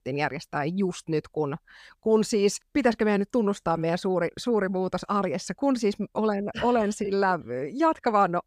järjestää just nyt, kun, kun siis pitäisikö meidän nyt tunnustaa meidän suuri, suuri muutos arjessa, kun siis olen, olen sillä jatkavan